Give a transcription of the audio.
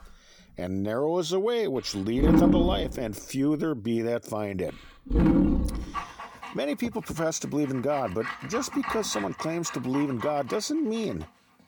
and narrow is the way which leadeth unto life, and few there be that find it. Many people profess to believe in God, but just because someone claims to believe in God doesn't mean